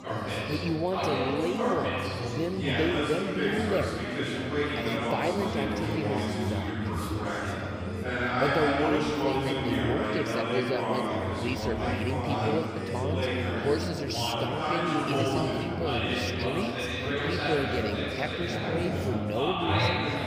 but you want to label them, they, them being there as violent activity when it's not but the one thing that they won't accept is that when police are beating people with batons, horses are stomping innocent people in the streets, people are getting pepper sprayed for no reason.